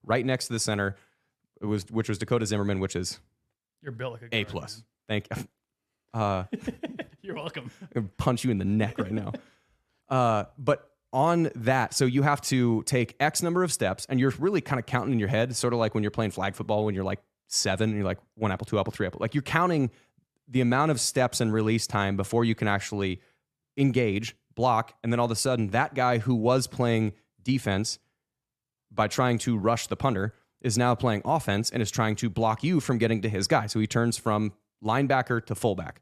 right next to the center it was which was dakota zimmerman which is your bill grow, a plus man. thank you uh you're welcome I'm punch you in the neck right now uh but on that, so you have to take X number of steps, and you're really kind of counting in your head, sort of like when you're playing flag football when you're like seven and you're like one apple, two apple, three apple. Like you're counting the amount of steps and release time before you can actually engage, block, and then all of a sudden that guy who was playing defense by trying to rush the punter is now playing offense and is trying to block you from getting to his guy. So he turns from linebacker to fullback.